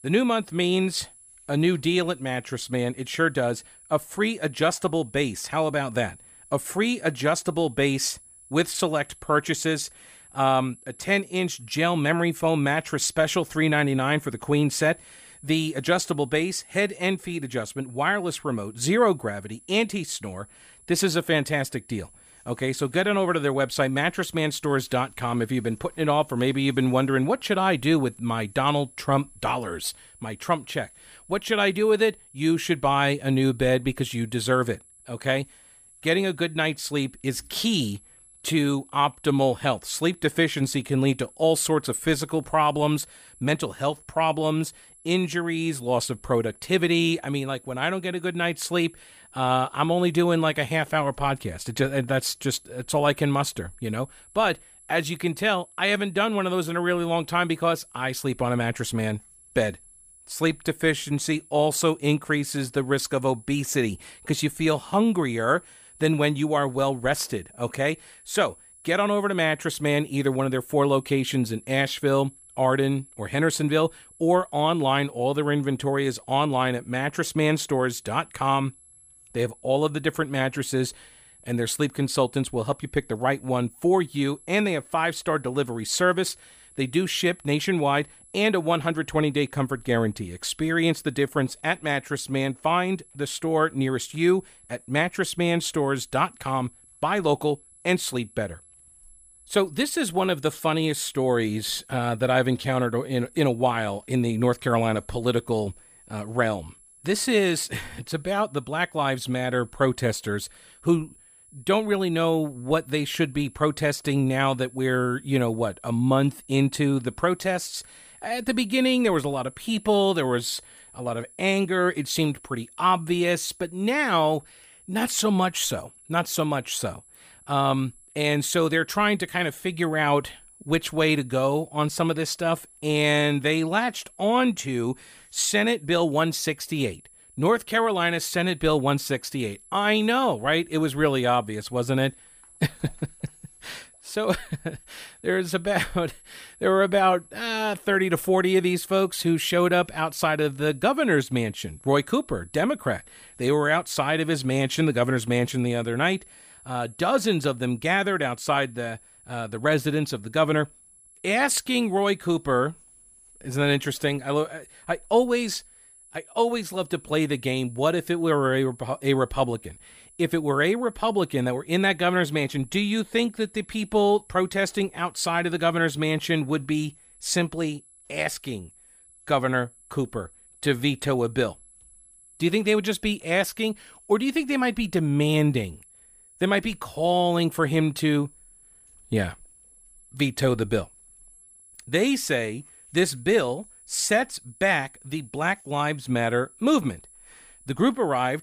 The new month means a new deal at Mattress Man. It sure does. A free adjustable base. How about that? A free adjustable base with select purchases. Um, a 10-inch gel memory foam mattress special, $399 for the queen set. The adjustable base, head and feet adjustment, wireless remote, zero gravity, anti snore. This is a fantastic deal. Okay, so get on over to their website, mattressmanstores.com. If you've been putting it off, or maybe you've been wondering, what should I do with my Donald Trump dollars, my Trump check? What should I do with it? You should buy a new bed because you deserve it. Okay, getting a good night's sleep is key. To optimal health. Sleep deficiency can lead to all sorts of physical problems, mental health problems, injuries, loss of productivity. I mean, like when I don't get a good night's sleep, uh, I'm only doing like a half hour podcast. It just, that's just, it's all I can muster, you know? But as you can tell, I haven't done one of those in a really long time because I sleep on a mattress, man. Bed. Sleep deficiency also increases the risk of obesity because you feel hungrier. Than when you are well rested. Okay? So get on over to Mattress Man, either one of their four locations in Asheville, Arden, or Hendersonville, or online. All their inventory is online at MattressmanStores.com. They have all of the different mattresses and their sleep consultants will help you pick the right one for you, and they have five-star delivery service. they do ship nationwide, and a 120-day comfort guarantee. experience the difference at mattress man. find the store nearest you at mattressmanstores.com. buy local and sleep better. so this is one of the funniest stories uh, that i've encountered in, in a while in the north carolina political uh, realm. this is, it's about the black lives matter protesters who, don't really know what they should be protesting now that we're, you know, what, a month into the protests. At the beginning, there was a lot of people, there was a lot of anger. It seemed pretty obvious, but now, not so much so. Not so much so. Um, and so they're trying to kind of figure out which way to go on some of this stuff. And they latched on to Senate Bill 168. North Carolina Senate Bill One Sixty Eight. I know, right? It was really obvious, wasn't it? so, there's about there were about uh, thirty to forty of these folks who showed up outside of the governor's mansion. Roy Cooper, Democrat. They were outside of his mansion, the governor's mansion, the other night. Uh, dozens of them gathered outside the uh, the residence of the governor, asking Roy Cooper, "Isn't that interesting?" I lo- I, I always. I always love to play the game. What if it were a, a Republican? If it were a Republican that were in that governor's mansion, do you think that the people protesting outside of the governor's mansion would be simply asking Governor Cooper to veto a bill? Do you think they would just be asking, or do you think they might be demanding? They might be calling for him to, yeah, veto the bill. They say this bill. Sets back the Black Lives Matter movement. The group